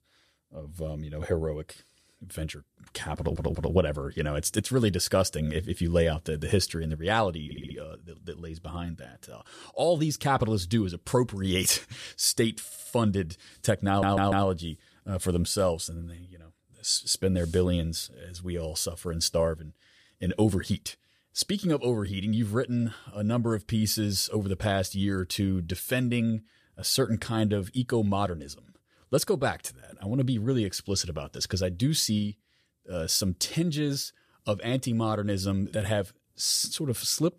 of um, you know heroic venture capital, whatever, you know, it's, it's really disgusting. If if you lay out the, the history and the reality uh, that, that lays behind that, uh, all these capitalists do is appropriate state funded technology uh, for themselves. And then they, you know, spend their billions as we all suffer and starve and, and overheat. Speaking of overheating, you've written a number of pieces over the past year or two defending a certain kind of eco-modernism. Let's go back to that. I want to be really explicit about this because I do see, uh, some tinges of anti-modernism that have s- sort of slipped